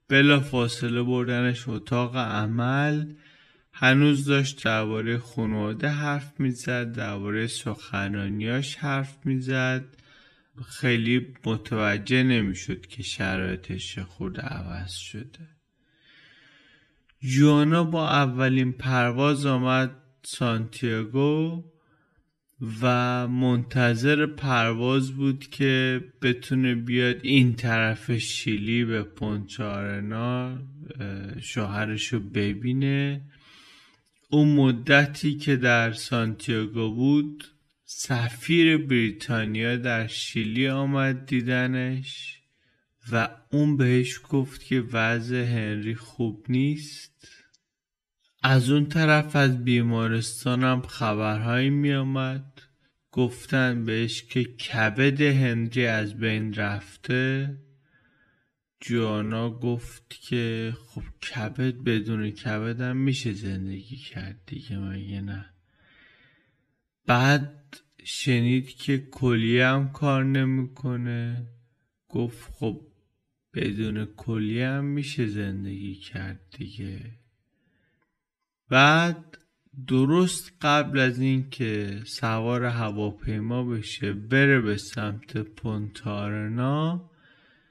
بلافاصله بردنش اتاق عمل هنوز داشت درباره خونواده حرف میزد درباره سخنانیاش حرف میزد خیلی متوجه نمیشد که شرایطش خود عوض شده جوانا با اولین پرواز آمد سانتیاگو و منتظر پرواز بود که بتونه بیاد این طرف شیلی به پونچارنا شوهرش رو ببینه اون مدتی که در سانتیاگو بود سفیر بریتانیا در شیلی آمد دیدنش و اون بهش گفت که وضع هنری خوب نیست از اون طرف از بیمارستانم خبرهایی می آمد. گفتن بهش که کبد هنری از بین رفته جوانا گفت که خب کبد بدون کبد هم میشه زندگی کرد دیگه مگه نه بعد شنید که کلیه هم کار نمیکنه گفت خب بدون کلیه هم میشه زندگی کرد دیگه بعد درست قبل از اینکه سوار هواپیما بشه بره به سمت پونتارنا